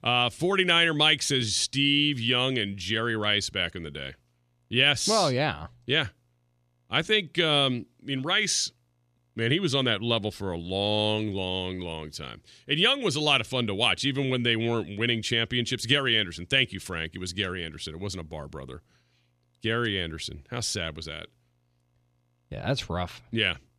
Uh, 49er Mike says Steve Young and Jerry Rice back in the day. Yes. Well, yeah. Yeah. I think, um, I mean, Rice, man, he was on that level for a long, long, long time. And Young was a lot of fun to watch, even when they weren't winning championships. Gary Anderson. Thank you, Frank. It was Gary Anderson. It wasn't a Bar Brother. Gary Anderson. How sad was that? Yeah, that's rough. Yeah.